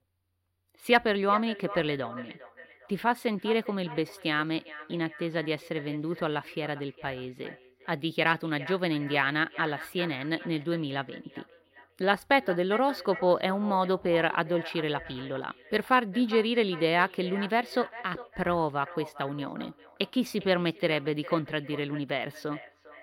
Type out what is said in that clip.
sia per gli uomini che per le donne ti fa sentire come il bestiame in attesa di essere venduto alla fiera del paese, ha dichiarato una giovane indiana alla CNN nel 2020. L'aspetto dell'oroscopo è un modo per addolcire la pillola, per far digerire l'idea che l'universo approva questa unione e chi si permetterebbe di contraddire l'universo?